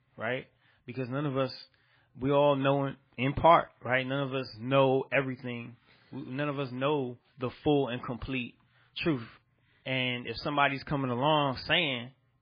right? Because none of us, we all know in, in part, right? None of us know everything. None of us know the full and complete truth. And if somebody's coming along saying